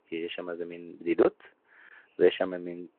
כי יש שם איזה מין בדידות, ויש שם מין